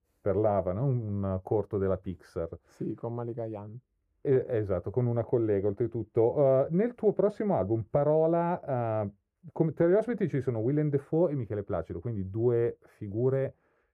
per lava no? un, un corto della pixar sì con Malika Ian esatto con una collega oltretutto uh, nel tuo prossimo album parola uh, come, tra gli aspetti ci sono Willem Defoe e Michele Placido. Quindi due figure